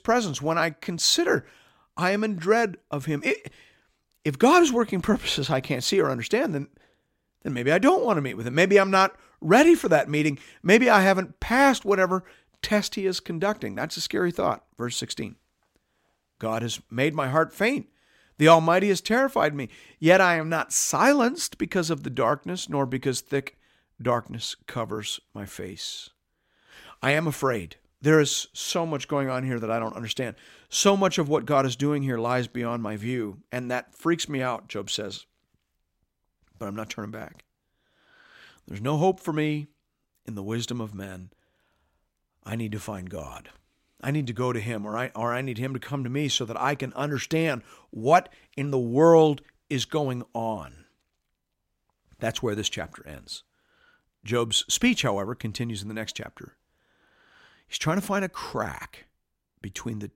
presence when I consider I am in dread of him. It, if God is working purposes I can't see or understand, then, then maybe I don't want to meet with him. Maybe I'm not ready for that meeting. Maybe I haven't passed whatever test he is conducting. That's a scary thought. Verse 16. God has made my heart faint. The Almighty has terrified me, yet I am not silenced because of the darkness, nor because thick darkness covers my face. I am afraid. There is so much going on here that I don't understand. So much of what God is doing here lies beyond my view, and that freaks me out, Job says. But I'm not turning back. There's no hope for me in the wisdom of men. I need to find God. I need to go to him, or I or I need him to come to me so that I can understand what in the world is going on. That's where this chapter ends. Job's speech, however, continues in the next chapter. He's trying to find a crack between the